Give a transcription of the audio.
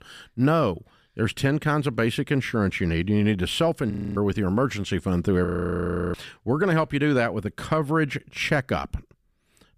no there's 10 kinds of basic insurance you need and you need to self-insure with your emergency fund through everything we're going to help you do that with a coverage checkup